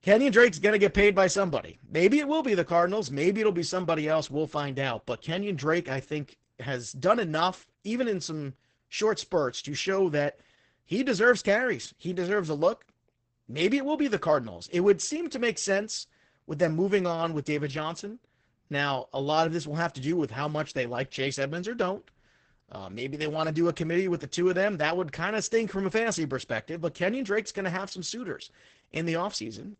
Kenyon Drake's going to get paid by somebody. Maybe it will be the Cardinals. Maybe it'll be somebody else. We'll find out. But Kenyon Drake, I think, has done enough, even in some short spurts, to show that he deserves carries. He deserves a look. Maybe it will be the Cardinals. It would seem to make sense with them moving on with David Johnson. Now, a lot of this will have to do with how much they like Chase Edmonds or don't. Uh, maybe they want to do a committee with the two of them. That would kind of stink from a fantasy perspective. But Kenyon Drake's going to have some suitors in the off season.